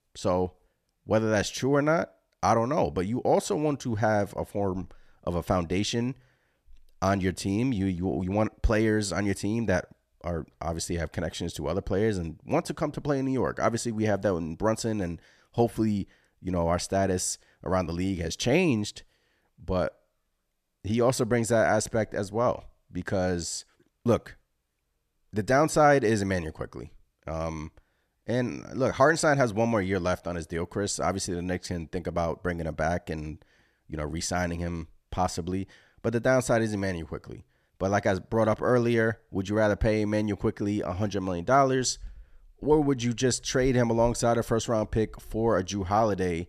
So whether that's true or not, I don't know, but you also want to have a form of a foundation on your team. You, you you want players on your team that are obviously have connections to other players and want to come to play in New York. Obviously, we have that with Brunson and hopefully, you know, our status around the league has changed, but he also brings that aspect as well because look, the downside is Emmanuel quickly, um, and look, Hardenstein has one more year left on his deal. Chris, obviously, the Knicks can think about bringing him back and you know re-signing him possibly. But the downside is Emmanuel quickly. But like I brought up earlier, would you rather pay Emmanuel quickly hundred million dollars, or would you just trade him alongside a first round pick for a Drew Holiday,